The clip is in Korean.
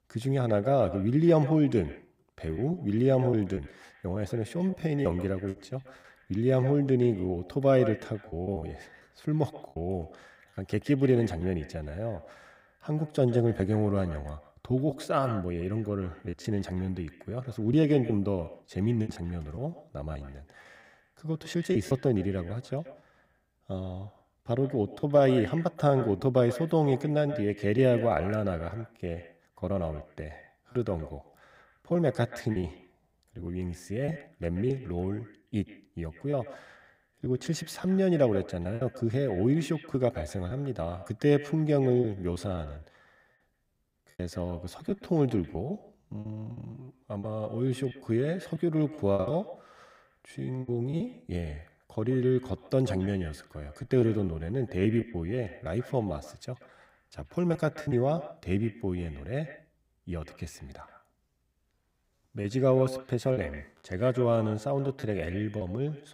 그중에 하나가 그 윌리엄 홀든 배우 윌리엄 홀든 영화에서는 쇼펜이 연기라고 있죠. 윌리엄 홀든이 그 오토바이를 타고 예, 술 먹고 객기부리는 장면이 있잖아요. 한국 전쟁을 배경으로 한 영화 도곡산 뭐 예, 이런 거를 외치는 장면도 있고요. 그래서 우리에겐 좀더 재밌는 장면으로 남아 있는 그것도 실제 있었던 일이라고 하죠. 어, 바로 그 오토바이 한바탕 그 오토바이 소동이 끝난 뒤에 게리하고 알라나가 함께 걸어 나올 때 흐르던 거. 폴 매카트니 그리고 윙스의 램밀롤잇이었고요 그리고 7 3 년이라고 그랬잖아요 그해 오일 쇼크가 발생을 합니다 그때의 풍경을 묘사하는 그래서 그 석유통을 들고 음~ 아마 오일 쇼크에 석유를 구하러 주인공이 예 거리를 걷던 장면이었을 거예요 그때 흐르던 노래는 데이비보이의 라이프 온 마스죠 자폴 매카트니와 데이비보이의 노래 이어 듣겠습니다. 매지가워 스페셜 M 제가 좋아하는 사운드 트랙 앨범을